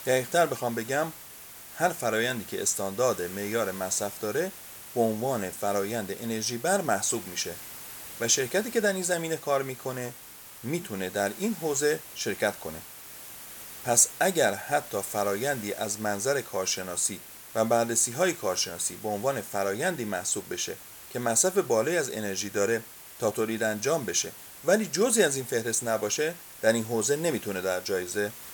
دقیقتر بخوام بگم هر فرایندی که استاندارد معیار مصرف داره به عنوان فرایند انرژی بر محسوب میشه و شرکتی که در این زمینه کار میکنه میتونه در این حوزه شرکت کنه پس اگر حتی فرایندی از منظر کارشناسی و بررسی های کارشناسی به عنوان فرایندی محسوب بشه که مصرف بالای از انرژی داره تا تولید انجام بشه ولی جزی از این فهرست نباشه در این حوزه نمیتونه در جایزه